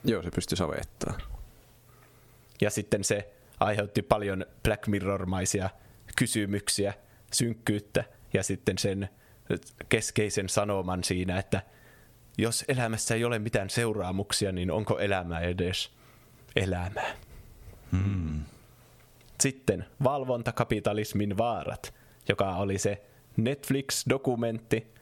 Joo, se pystyy savettaa. Ja sitten se Aiheutti paljon Black Mirror-maisia kysymyksiä, synkkyyttä ja sitten sen keskeisen sanoman siinä, että jos elämässä ei ole mitään seuraamuksia, niin onko elämä edes elämää? Mm. Sitten valvontakapitalismin vaarat, joka oli se Netflix-dokumentti,